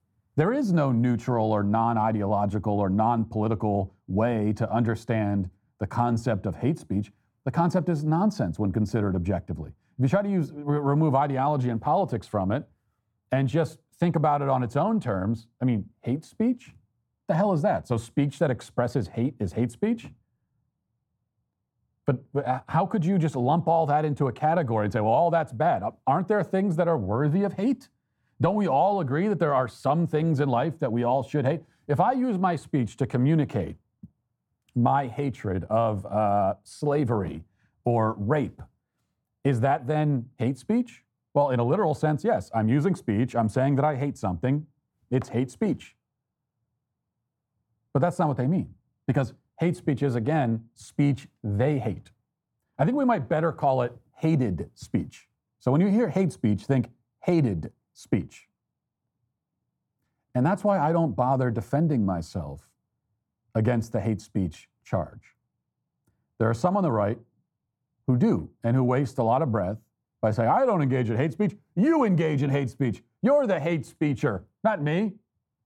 There is no neutral or non ideological or non political way to understand the concept of hate speech. The concept is nonsense when considered objectively. If you try to use, remove ideology and politics from it and just think about it on its own terms, I mean, hate speech? What the hell is that? So, speech that expresses hate is hate speech? but how could you just lump all that into a category and say well all that's bad aren't there things that are worthy of hate don't we all agree that there are some things in life that we all should hate if i use my speech to communicate my hatred of uh, slavery or rape is that then hate speech well in a literal sense yes i'm using speech i'm saying that i hate something it's hate speech but that's not what they mean because Hate speech is, again, speech they hate. I think we might better call it hated speech. So when you hear hate speech, think hated speech. And that's why I don't bother defending myself against the hate speech charge. There are some on the right who do and who waste a lot of breath by saying, I don't engage in hate speech. You engage in hate speech. You're the hate speecher, not me.